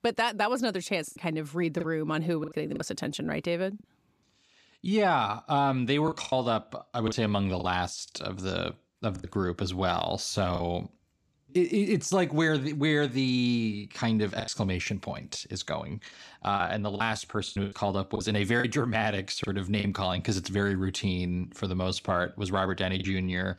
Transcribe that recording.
but that that was another chance to kind of read the room on who was getting the most attention, right, David? Yeah. Um, they were called up, I would say among the last of the of the group as well. So, it's like where the, where the kind of exclamation point is going. Uh, and the last person who was called up was in a very dramatic sort of name calling because it's very routine for the most part was Robert Danny Jr